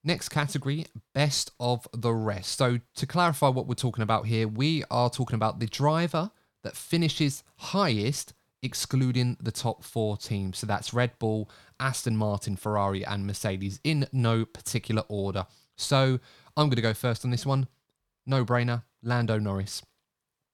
Next category best of the rest. So, to clarify what we're talking about here, we are talking about the driver that finishes highest, excluding the top four teams. So that's Red Bull, Aston Martin, Ferrari, and Mercedes in no particular order. So, I'm going to go first on this one. No brainer, Lando Norris.